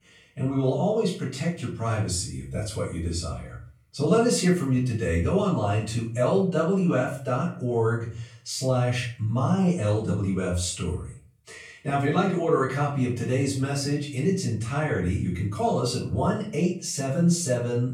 and we will always protect your privacy if that's what you desire. So let us hear from you today. Go online to lwf.org slash story Now, if you'd like to order a copy of today's message in its entirety, you can call us at